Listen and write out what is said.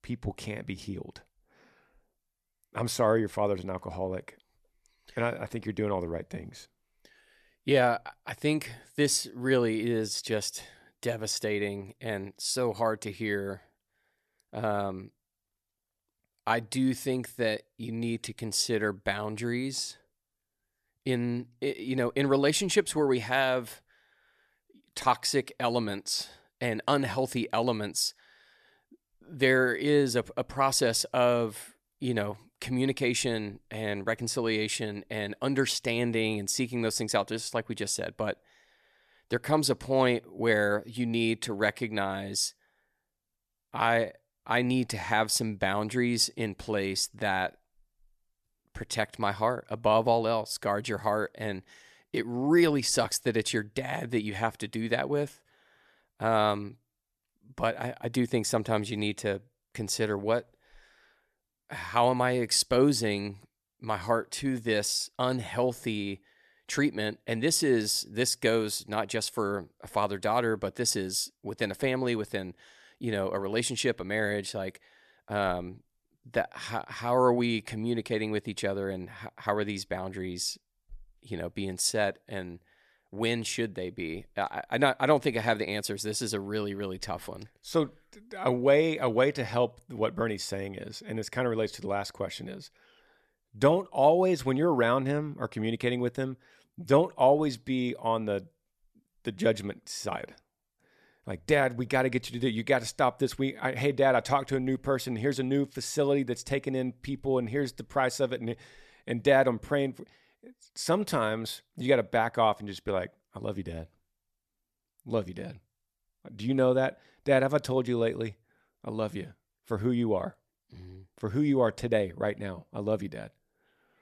people can't be healed. I'm sorry your father's an alcoholic. And I, I think you're doing all the right things. Yeah, I think this really is just devastating and so hard to hear. Um I do think that you need to consider boundaries in you know in relationships where we have toxic elements and unhealthy elements there is a, a process of you know communication and reconciliation and understanding and seeking those things out just like we just said but there comes a point where you need to recognize i i need to have some boundaries in place that protect my heart above all else guard your heart and it really sucks that it's your dad that you have to do that with um, but I, I do think sometimes you need to consider what how am i exposing my heart to this unhealthy treatment and this is this goes not just for a father daughter but this is within a family within you know a relationship a marriage like um, that, how, how are we communicating with each other and h- how are these boundaries you know, being set? and when should they be? I, I, not, I don't think I have the answers. This is a really, really tough one. So a way, a way to help what Bernie's saying is, and this kind of relates to the last question is, don't always, when you're around him or communicating with him, don't always be on the, the judgment side like dad we got to get you to do it. you got to stop this week hey dad i talked to a new person here's a new facility that's taking in people and here's the price of it and and dad i'm praying for sometimes you got to back off and just be like i love you dad love you dad do you know that dad have i told you lately i love you for who you are mm-hmm. for who you are today right now i love you dad